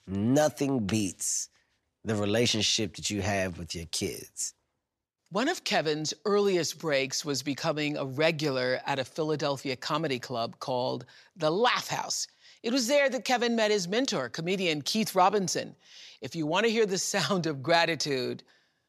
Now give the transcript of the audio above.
nothing beats the relationship that you have with your kids one of Kevin's earliest breaks was becoming a regular at a Philadelphia comedy club called the Laugh House. It was there that Kevin met his mentor, comedian Keith Robinson. If you want to hear the sound of gratitude,